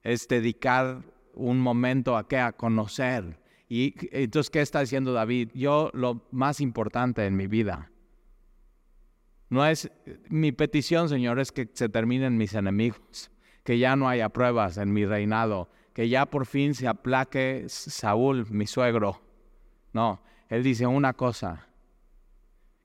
es dedicar un momento a, qué, a conocer. ¿Y entonces qué está diciendo David? Yo, lo más importante en mi vida, no es mi petición, Señor, es que se terminen mis enemigos, que ya no haya pruebas en mi reinado, que ya por fin se aplaque Saúl, mi suegro. No, él dice una cosa: